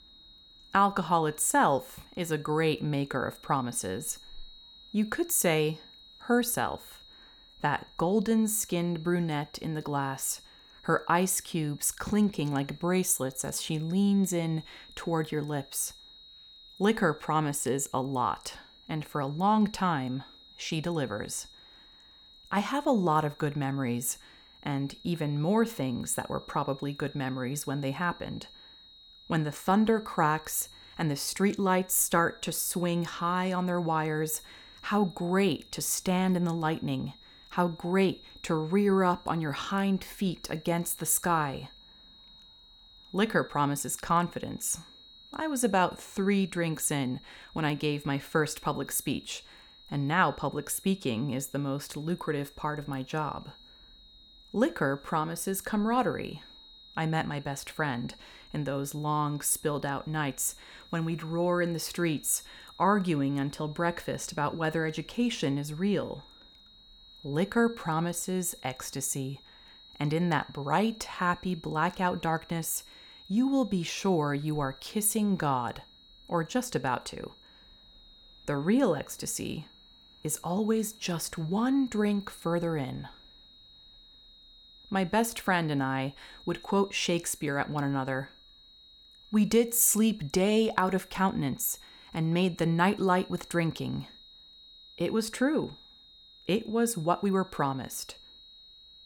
Alcohol itself is a great maker of promises. You could say, herself, that golden skinned brunette in the glass her ice cubes clinking like bracelets as she leans in toward your lips liquor promises a lot and for a long time she delivers i have a lot of good memories and even more things that were probably good memories when they happened when the thunder cracks and the street lights start to swing high on their wires how great to stand in the lightning how great to rear up on your hind feet against the sky! Liquor promises confidence. I was about three drinks in when I gave my first public speech, and now public speaking is the most lucrative part of my job. Liquor promises camaraderie. I met my best friend in those long spilled out nights when we'd roar in the streets, arguing until breakfast about whether education is real. Liquor promises ecstasy, and in that bright, happy blackout darkness, you will be sure you are kissing God, or just about to. The real ecstasy is always just one drink further in. My best friend and I would quote Shakespeare at one another We did sleep day out of countenance and made the night light with drinking. It was true. It was what we were promised.